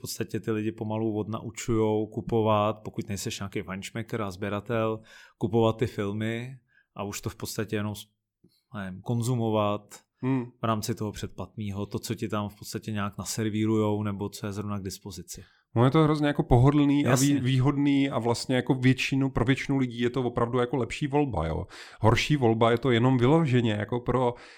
ty lidi pomalu odnaučují kupovat, pokud nejseš nějaký punchmaker a sběratel, kupovat ty filmy a už to v podstatě jenom nevím, konzumovat Hmm. v rámci toho předplatného, to, co ti tam v podstatě nějak naservírujou, nebo co je zrovna k dispozici. No je to hrozně jako pohodlný Jasně. a výhodný a vlastně jako většinu, pro většinu lidí je to opravdu jako lepší volba, jo. Horší volba je to jenom vyloženě jako pro,